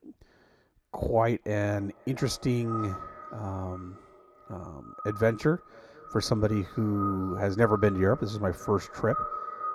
quite an interesting um, um, adventure for somebody who has never been to Europe. This is my first trip.